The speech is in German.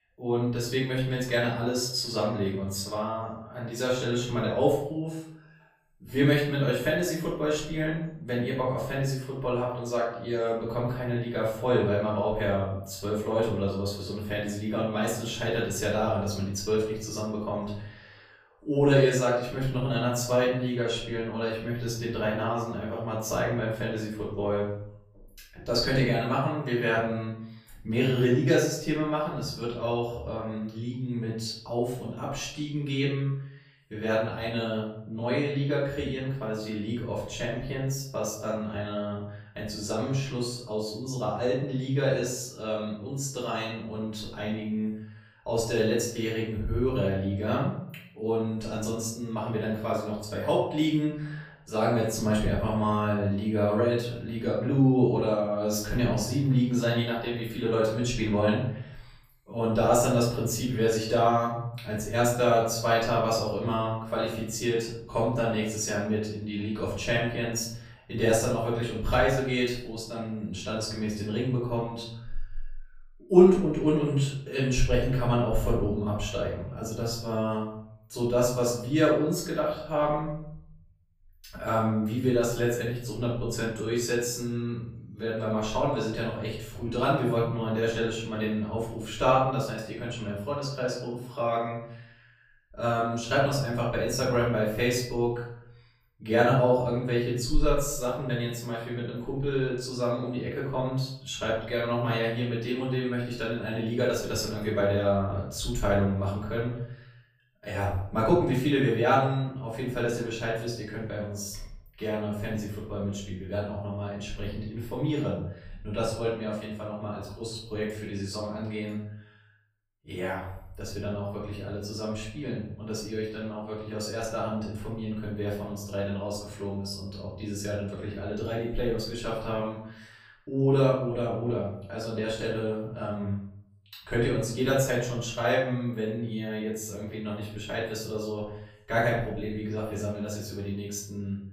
Und deswegen möchten wir jetzt gerne alles zusammenlegen. Und zwar an dieser Stelle schon mal der Aufruf. Wir möchten mit euch Fantasy Football spielen. Wenn ihr Bock auf Fantasy Football habt und sagt, ihr bekommt keine Liga voll, weil man braucht ja zwölf Leute oder sowas für so eine Fantasy Liga. Und meistens scheitert es ja daran, dass man die zwölf nicht zusammenbekommt. Oder ihr sagt, ich möchte noch in einer zweiten Liga spielen. Oder ich möchte es den drei Nasen einfach mal zeigen beim Fantasy Football. Das könnt ihr gerne machen. Wir werden mehrere Ligasysteme machen es wird auch ähm, Ligen mit Auf- und Abstiegen geben wir werden eine neue Liga kreieren quasi die League of Champions was dann eine ein Zusammenschluss aus unserer alten Liga ist ähm, uns dreien und einigen aus der letztjährigen höherer Liga und ansonsten machen wir dann quasi noch zwei Hauptligen Sagen wir jetzt zum Beispiel einfach mal Liga Red, Liga Blue oder es können ja auch sieben Ligen sein, je nachdem wie viele Leute mitspielen wollen. Und da ist dann das Prinzip, wer sich da als erster, zweiter, was auch immer qualifiziert, kommt dann nächstes Jahr mit in die League of Champions, in der es dann auch wirklich um Preise geht, wo es dann standesgemäß den Ring bekommt. Und, und, und, und entsprechend kann man auch von oben absteigen. Also das war so das, was wir uns gedacht haben. Ähm, wie wir das letztendlich zu 100% durchsetzen, werden wir mal schauen. Wir sind ja noch echt früh dran. Wir wollten nur an der Stelle schon mal den Aufruf starten. Das heißt, ihr könnt schon mal im Freundeskreis rumfragen. Ähm, schreibt uns einfach bei Instagram, bei Facebook. Gerne auch irgendwelche Zusatzsachen, wenn ihr zum Beispiel mit einem Kumpel zusammen um die Ecke kommt. Schreibt gerne nochmal: Ja, hier mit dem und dem möchte ich dann in eine Liga, dass wir das dann irgendwie bei der Zuteilung machen können. Ja, mal gucken, wie viele wir werden. Auf jeden Fall, dass ihr Bescheid wisst, ihr könnt bei uns gerne Fantasy-Football mitspielen. Wir werden auch noch mal entsprechend informieren. Nur das wollten wir auf jeden Fall noch mal als großes Projekt für die Saison angehen. Ja, dass wir dann auch wirklich alle zusammen spielen und dass ihr euch dann auch wirklich aus erster Hand informieren könnt, wer von uns drei denn rausgeflogen ist und ob dieses Jahr dann wirklich alle drei die Playoffs geschafft haben. Oder, oder, oder. Also an der Stelle ähm, Könnt ihr uns jederzeit schon schreiben, wenn ihr jetzt irgendwie noch nicht Bescheid wisst oder so? Gar kein Problem. Wie gesagt, wir sammeln das jetzt über die nächsten